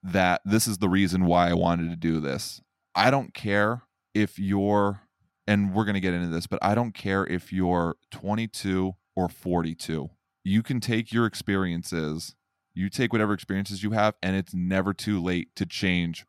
that this is the reason why I wanted to do this. I don't care if you're, and we're going to get into this, but I don't care if you're 22 or 42. You can take your experiences you take whatever experiences you have and it's never too late to change